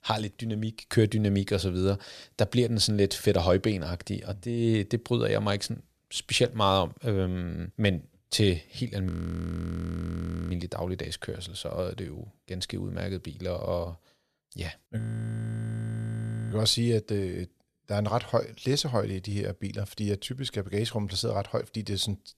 har lidt dynamik, køredynamik osv., der bliver den sådan lidt fedt og højbenagtig. Og det, det bryder jeg mig ikke specielt meget om. Øhm, men til helt almindelig dagligdagskørsel, så er det jo ganske udmærket biler. Og, ja. Man kan også sige, at... Øh, der er en ret høj læsehøjde i de her biler, fordi at typisk er bagagerummet placeret ret højt, fordi det er sådan,